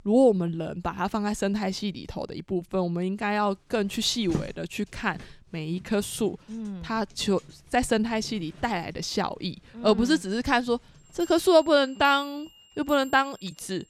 如果我们人把它放在生态系里头的一部分，我们应该要更去细微的去看每一棵树，它就在生态系里带来的效益，而不是只是看说这棵树又不能当又不能当椅子